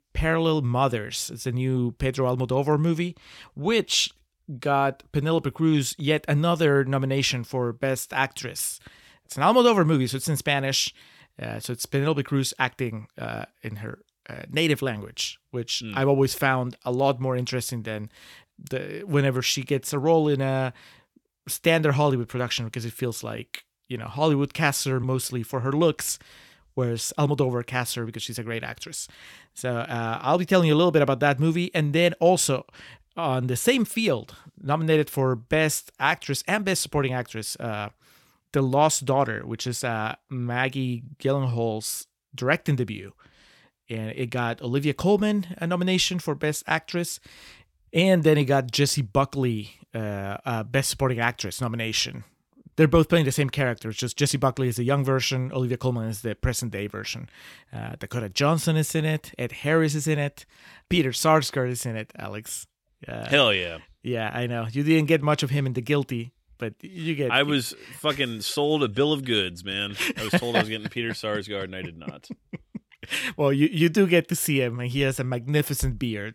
*Parallel Mothers*. It's a new Pedro Almodovar movie, which got Penelope Cruz yet another nomination for Best Actress. It's an Almodovar movie, so it's in Spanish. Uh, so it's Penelope Cruz acting uh, in her uh, native language, which mm. I've always found a lot more interesting than the, whenever she gets a role in a standard Hollywood production, because it feels like you know Hollywood casts her mostly for her looks whereas Almodovar cast her because she's a great actress. So uh, I'll be telling you a little bit about that movie. And then also, on the same field, nominated for Best Actress and Best Supporting Actress, uh, The Lost Daughter, which is uh, Maggie Gyllenhaal's directing debut. And it got Olivia Colman a nomination for Best Actress. And then it got Jesse Buckley uh, a Best Supporting Actress nomination. They're both playing the same character. It's just Jesse Buckley is the young version. Olivia Coleman is the present-day version. Uh, Dakota Johnson is in it. Ed Harris is in it. Peter Sarsgaard is in it, Alex. Uh, Hell yeah. Yeah, I know. You didn't get much of him in The Guilty, but you get... I you. was fucking sold a bill of goods, man. I was told I was getting Peter Sarsgaard, and I did not. Well, you, you do get to see him, and he has a magnificent beard